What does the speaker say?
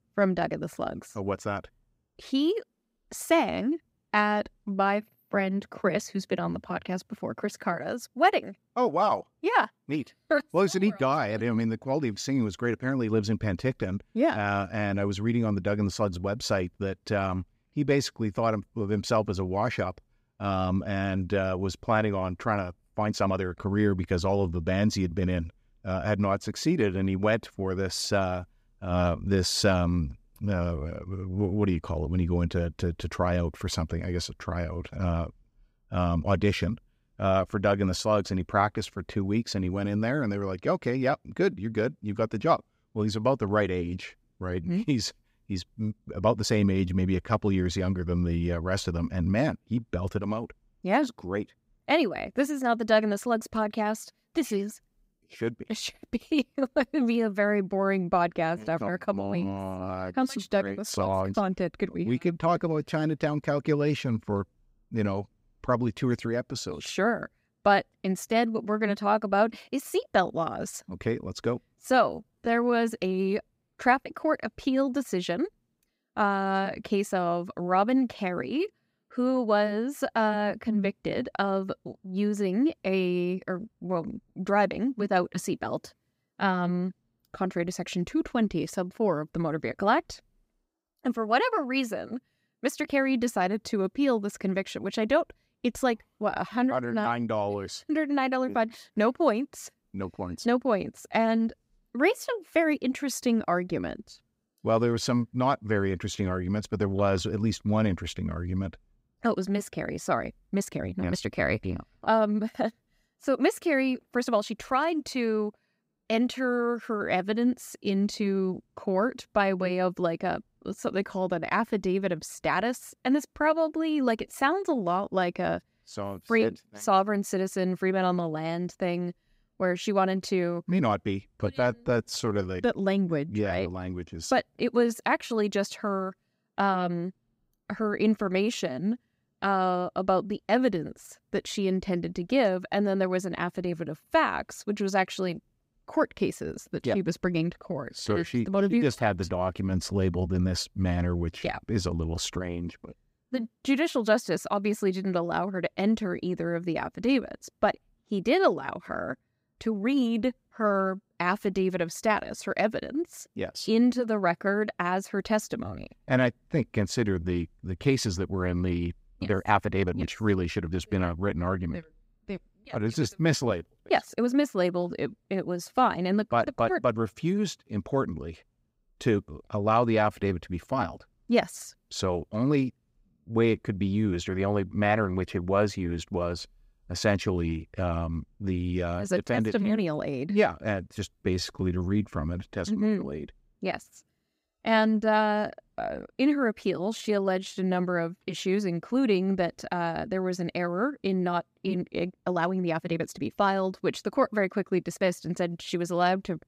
from Doug and the Slugs. Oh, what's that? He sang at my friend Chris, who's been on the podcast before, Chris Carter's wedding. Oh, wow. Yeah. Neat. Well, he's a neat guy. I mean, the quality of singing was great. Apparently he lives in Penticton. Yeah. Uh, and I was reading on the Doug and the Slugs website that um, he basically thought of himself as a wash-up um, and uh, was planning on trying to find some other career because all of the bands he had been in uh, had not succeeded. And he went for this... Uh, uh, this um, uh, what do you call it when you go into to, to try out for something i guess a tryout uh, um, audition uh, for doug and the slugs and he practiced for two weeks and he went in there and they were like okay yeah good you're good you've got the job well he's about the right age right hmm? he's he's about the same age maybe a couple years younger than the uh, rest of them and man he belted him out yeah it was great anyway this is not the doug and the slugs podcast this is should be. Should be. It will be. be a very boring podcast after a couple more, weeks. How much Douglas content could we? Have? We could talk about Chinatown calculation for, you know, probably two or three episodes. Sure, but instead, what we're going to talk about is seatbelt laws. Okay, let's go. So there was a traffic court appeal decision, uh, case of Robin Carey. Who was uh, convicted of using a, or well, driving without a seatbelt, um, contrary to section 220, sub four of the Motor Vehicle Act. And for whatever reason, Mr. Carey decided to appeal this conviction, which I don't, it's like, what, $109? $109. $109. $109 budget. No points. no points. No points. No points. And raised a very interesting argument. Well, there were some not very interesting arguments, but there was at least one interesting argument. Oh, it was Miss Carey, sorry. Miss Carrie, not yes. Mr. Carrie. Yeah. Um So Miss Carey, first of all, she tried to enter her evidence into court by way of like a something what called an affidavit of status. And this probably like it sounds a lot like a so- free, sovereign citizen, free man on the land thing where she wanted to May not be, but that that's sort of like the language. Yeah, right? the language is but it was actually just her um her information. Uh, about the evidence that she intended to give. And then there was an affidavit of facts, which was actually court cases that yep. she was bringing to court. So to she, she just had the documents labeled in this manner, which yeah. is a little strange. But The judicial justice obviously didn't allow her to enter either of the affidavits, but he did allow her to read her affidavit of status, her evidence, yes. into the record as her testimony. And I think consider the, the cases that were in the Yes. their affidavit yes. which really should have just been a written argument. They were, they were, yeah. But it's just mislabeled. Yes, it was mislabeled. It it was fine. And the, but, the court... but but refused importantly to allow the affidavit to be filed. Yes. So only way it could be used or the only manner in which it was used was essentially um the uh as a testimonial aid. Yeah. and uh, just basically to read from it a testimonial mm-hmm. aid. Yes. And uh, in her appeal, she alleged a number of issues, including that uh, there was an error in not in, in allowing the affidavits to be filed, which the court very quickly dismissed and said she was allowed to